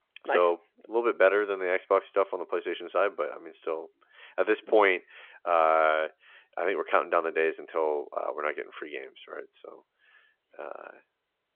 So nice. a little bit better than the Xbox stuff on the PlayStation side, but I mean, still at this point, uh, I think we're counting down the days until uh, we're not getting free games, right? So, uh,